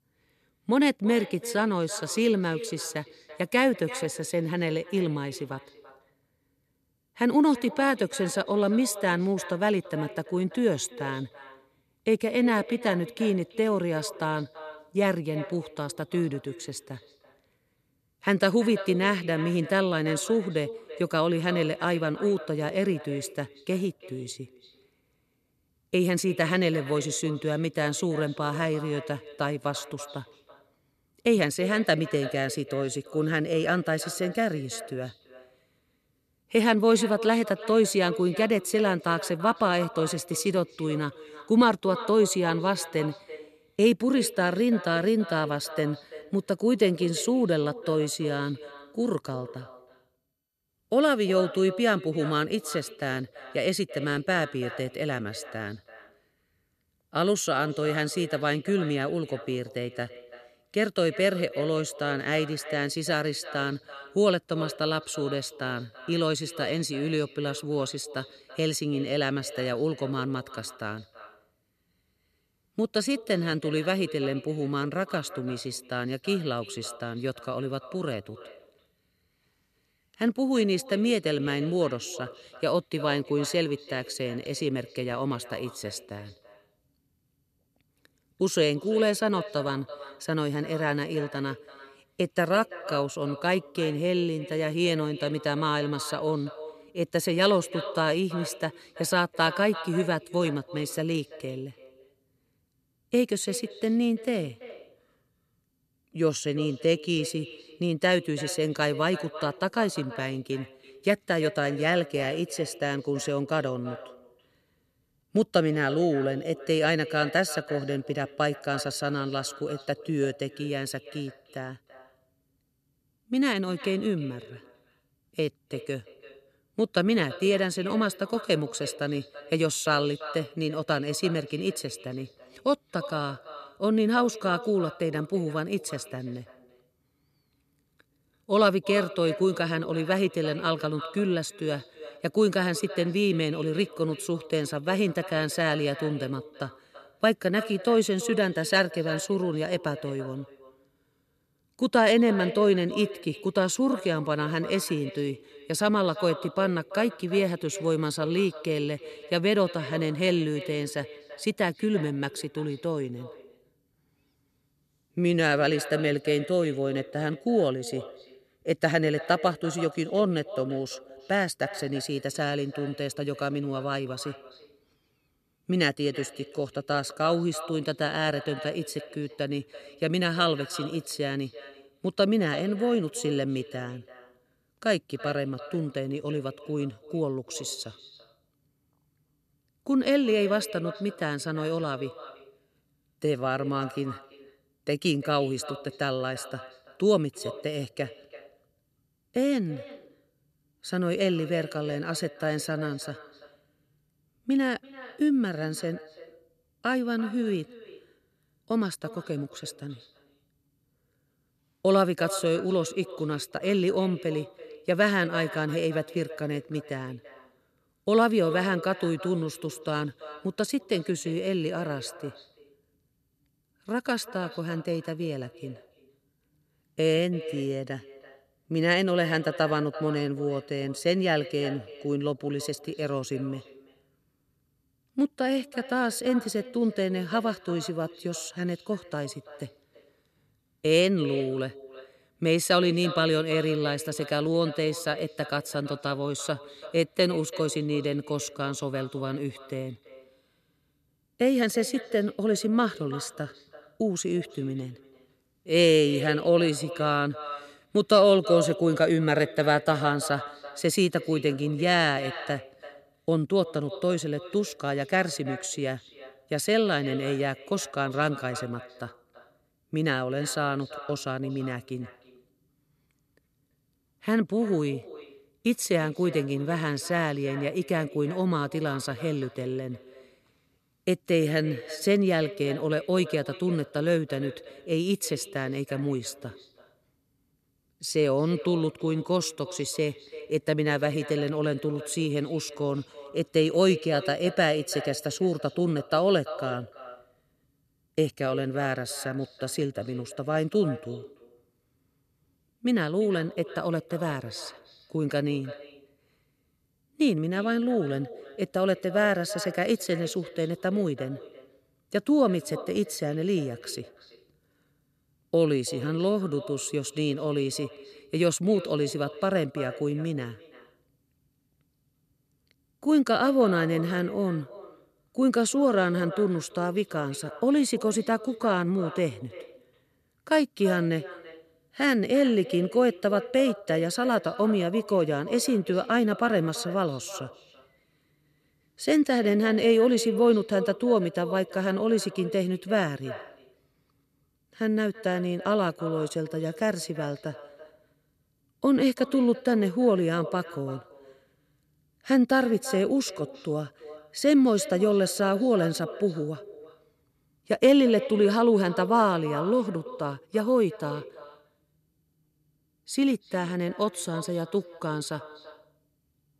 Monet merkit sanoissa, silmäyksissä ja käytöksessä sen hänelle ilmaisivat. Hän unohti päätöksensä olla mistään muusta välittämättä kuin työstään, eikä enää pitänyt kiinni teoriastaan järjen puhtaasta tyydytyksestä. Häntä huvitti nähdä, mihin tällainen suhde, joka oli hänelle aivan uutta ja erityistä, kehittyisi. Eihän siitä hänelle voisi syntyä mitään suurempaa häiriötä tai vastusta. Eihän se häntä mitenkään sitoisi, kun hän ei antaisi sen kärjistyä. Hehän voisivat lähetä toisiaan kuin kädet selän taakse vapaaehtoisesti sidottuina, kumartua toisiaan vasten, ei puristaa rintaa rintaa vasten, mutta kuitenkin suudella toisiaan kurkalta. Olavi joutui pian puhumaan itsestään ja esittämään pääpiirteet elämästään. Alussa antoi hän siitä vain kylmiä ulkopiirteitä, Kertoi perheoloistaan, äidistään, sisaristaan, huolettomasta lapsuudestaan, iloisista ensi yliopilasvuosista, Helsingin elämästä ja ulkomaan matkastaan. Mutta sitten hän tuli vähitellen puhumaan rakastumisistaan ja kihlauksistaan, jotka olivat puretut. Hän puhui niistä mietelmäin muodossa ja otti vain kuin selvittääkseen esimerkkejä omasta itsestään. Usein kuulee sanottavan, sanoi hän eräänä iltana, että rakkaus on kaikkein hellintä ja hienointa mitä maailmassa on, että se jalostuttaa ihmistä ja saattaa kaikki hyvät voimat meissä liikkeelle. Eikö se sitten niin tee? Jos se niin tekisi, niin täytyisi sen kai vaikuttaa takaisinpäinkin, jättää jotain jälkeä itsestään, kun se on kadonnut. Mutta minä luulen, ettei ainakaan tässä kohden pidä paikkaansa sananlasku, että työtekijänsä kiittää. Minä en oikein ymmärrä ettekö, mutta minä tiedän sen omasta kokemuksestani ja jos sallitte, niin otan esimerkin itsestäni. Ottakaa, on niin hauskaa kuulla teidän puhuvan itsestänne. Olavi kertoi kuinka hän oli vähitellen alkanut kyllästyä ja kuinka hän sitten viimein oli rikkonut suhteensa vähintäkään sääliä tuntematta vaikka näki toisen sydäntä särkevän surun ja epätoivon kuta enemmän toinen itki kuta surkeampana hän esiintyi ja samalla koetti panna kaikki viehätysvoimansa liikkeelle ja vedota hänen hellyyteensä sitä kylmemmäksi tuli toinen minä välistä melkein toivoin että hän kuolisi että hänelle tapahtuisi jokin onnettomuus päästäkseni siitä säälin tunteesta, joka minua vaivasi. Minä tietysti kohta taas kauhistuin tätä ääretöntä itsekyyttäni ja minä halveksin itseäni, mutta minä en voinut sille mitään. Kaikki paremmat tunteeni olivat kuin kuolluksissa. Kun Elli ei vastannut mitään, sanoi Olavi. Te varmaankin tekin kauhistutte tällaista, tuomitsette ehkä. En, sanoi Elli verkalleen asettaen sanansa. Minä ymmärrän sen aivan hyvin omasta kokemuksestani. Olavi katsoi ulos ikkunasta, Elli ompeli ja vähän aikaan he eivät virkkaneet mitään. Olavio vähän katui tunnustustaan, mutta sitten kysyi Elli arasti. Rakastaako hän teitä vieläkin? En tiedä, minä en ole häntä tavannut moneen vuoteen sen jälkeen, kuin lopullisesti erosimme. Mutta ehkä taas entiset tunteenne havahtuisivat, jos hänet kohtaisitte. En luule. Meissä oli niin paljon erilaista sekä luonteissa että katsantotavoissa, etten uskoisi niiden koskaan soveltuvan yhteen. Eihän se sitten olisi mahdollista, uusi yhtyminen. Ei hän olisikaan. Mutta olkoon se kuinka ymmärrettävää tahansa, se siitä kuitenkin jää, että on tuottanut toiselle tuskaa ja kärsimyksiä, ja sellainen ei jää koskaan rankaisematta. Minä olen saanut osani minäkin. Hän puhui, itseään kuitenkin vähän säälien ja ikään kuin omaa tilansa hellytellen, ettei hän sen jälkeen ole oikeata tunnetta löytänyt, ei itsestään eikä muista. Se on tullut kuin kostoksi se, että minä vähitellen olen tullut siihen uskoon, ettei oikeata epäitsekästä suurta tunnetta olekaan. Ehkä olen väärässä, mutta siltä minusta vain tuntuu. Minä luulen, että olette väärässä. Kuinka niin? Niin, minä vain luulen, että olette väärässä sekä itsenne suhteen että muiden. Ja tuomitsette itseänne liiaksi. Olisihan lohdutus, jos niin olisi, ja jos muut olisivat parempia kuin minä. Kuinka avonainen hän on, kuinka suoraan hän tunnustaa vikaansa, olisiko sitä kukaan muu tehnyt? Kaikkihan ne, hän ellikin, koettavat peittää ja salata omia vikojaan, esiintyä aina paremmassa valossa. Sen tähden hän ei olisi voinut häntä tuomita, vaikka hän olisikin tehnyt väärin. Hän näyttää niin alakuloiselta ja kärsivältä. On ehkä tullut tänne huoliaan pakoon. Hän tarvitsee uskottua, semmoista, jolle saa huolensa puhua. Ja Ellille tuli halu häntä vaalia, lohduttaa ja hoitaa. Silittää hänen otsaansa ja tukkaansa,